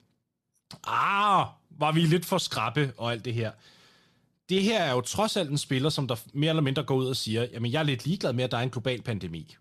ah, var vi lidt for skrappe og alt det her det her er jo trods alt en spiller, som der mere eller mindre går ud og siger, jamen jeg er lidt ligeglad med, at der er en global pandemi.